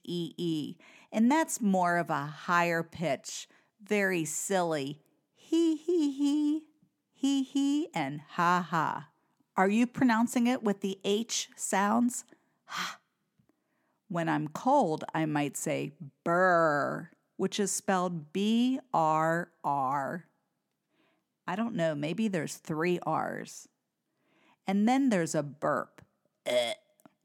E E. And that's more of a higher pitch, very silly. He he he, he he, and ha ha. Are you pronouncing it with the H sounds? Ha. when I'm cold, I might say brr, which is spelled B R R. I don't know, maybe there's three R's. And then there's a burp.